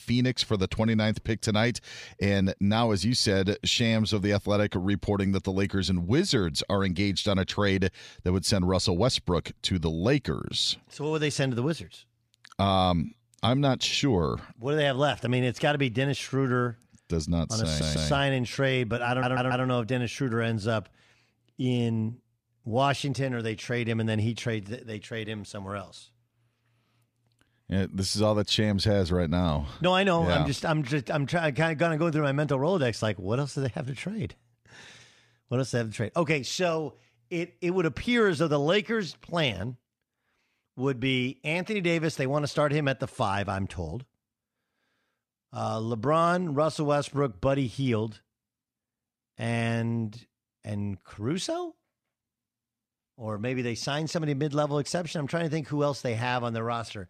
Phoenix for the 29th pick tonight. And now, as you said, shams of the athletic reporting that the lakers and wizards are engaged on a trade that would send russell westbrook to the lakers so what would they send to the wizards um, i'm not sure what do they have left i mean it's got to be dennis Schroeder. does not on say. A sign in trade but i don't know if dennis schruder ends up in washington or they trade him and then he trades they trade him somewhere else yeah, this is all that Shams has right now. No, I know. Yeah. I'm just I'm just I'm trying kind of going through my mental Rolodex, like what else do they have to trade? What else do they have to trade? Okay, so it it would appear as though the Lakers' plan would be Anthony Davis, they want to start him at the five, I'm told. Uh LeBron, Russell Westbrook, Buddy Heald, and and Crusoe. Or maybe they signed somebody mid level exception. I'm trying to think who else they have on their roster.